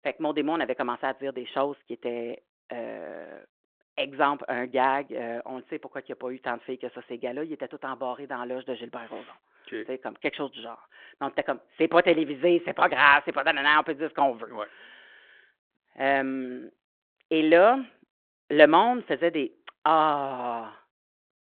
Fait que mon démo, on avait commencé à dire des choses qui étaient, euh, exemple, un gag. Euh, on le sait pourquoi il n'y a pas eu tant de filles que ça, ces gars-là, ils étaient tous embarrés dans l'loge de Gilbert Rodon. Okay. Tu sais, comme quelque chose du genre. Mais on était comme, c'est pas télévisé, c'est pas grave, c'est pas on peut dire ce qu'on veut. Ouais. Euh, et là, le monde faisait des Ah. Oh